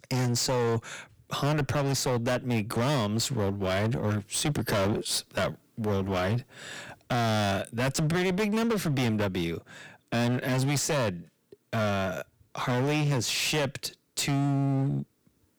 And so Honda probably sold that many Groms worldwide or Super Cubs that worldwide. Uh, that's a pretty big number for BMW. And as we said, uh, Harley has shipped two.